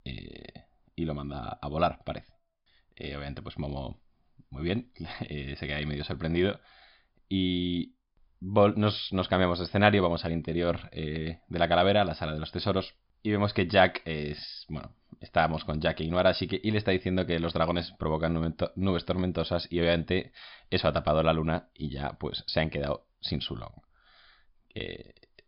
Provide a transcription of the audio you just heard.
Eh, y lo manda a volar, parece. Eh, obviamente, pues Momo... Muy bien. Eh, se queda ahí medio sorprendido. Y... Nos, nos cambiamos de escenario, vamos al interior eh, de la calavera, a la sala de los tesoros, y vemos que Jack es. Bueno, estábamos con Jack e Inuara, así que y le está diciendo que los dragones provocan nubes tormentosas, y obviamente eso ha tapado la luna, y ya pues se han quedado sin su long.